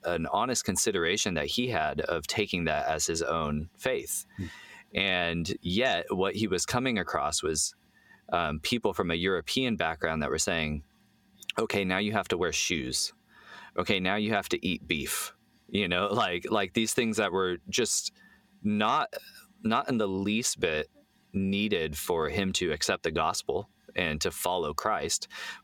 an honest consideration that he had of taking that as his own faith, and yet what he was coming across was um, people from a European background that were saying, "Okay, now you have to wear shoes. Okay, now you have to eat beef. You know, like like these things that were just not not in the least bit needed for him to accept the gospel and to follow Christ,